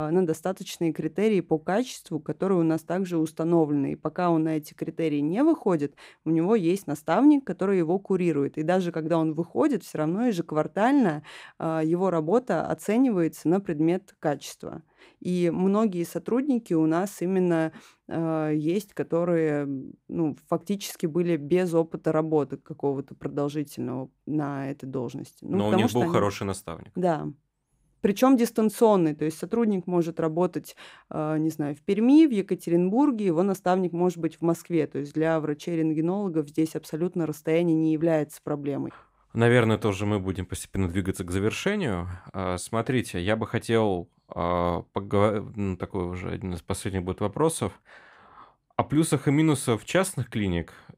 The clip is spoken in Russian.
э, на достаточные критерии по качеству, которые у нас также установлены. И пока он на эти критерии не выходит, у него есть наставник, который его курирует. И даже когда он выходит, все равно ежеквартально его работа оценивается на предмет качества, и многие сотрудники у нас именно э, есть, которые ну, фактически были без опыта работы какого-то продолжительного на этой должности. Ну, Но у них был они... хороший наставник. Да. Причем дистанционный, то есть сотрудник может работать, э, не знаю, в Перми, в Екатеринбурге, его наставник может быть в Москве. То есть для врачей рентгенологов здесь абсолютно расстояние не является проблемой. Наверное, тоже мы будем постепенно двигаться к завершению. Смотрите, я бы хотел поговорить, такой уже один из последних будет вопросов, о плюсах и минусах частных клиник